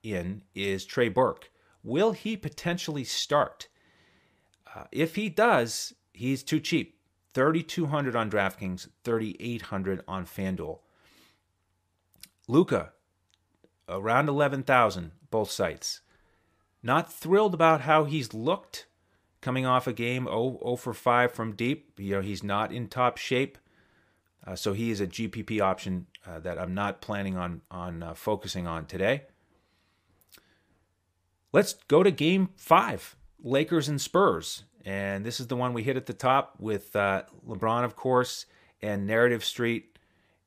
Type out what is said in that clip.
in is Trey Burke. Will he potentially start? Uh, if he does, he's too cheap. 3200 on DraftKings, 3800 on FanDuel. Luca around 11,000 both sites. Not thrilled about how he's looked, coming off a game 0, 0 for 5 from deep. You know he's not in top shape, uh, so he is a GPP option uh, that I'm not planning on on uh, focusing on today. Let's go to Game Five: Lakers and Spurs, and this is the one we hit at the top with uh, LeBron, of course, and Narrative Street,